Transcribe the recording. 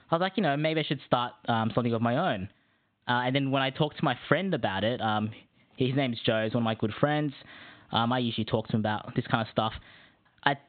was like, you know, maybe I should start um, something of my own. Uh, and then when I talked to my friend about it, um, his name is Joe. He's one of my good friends. Um, I usually talk to him about this kind of stuff. I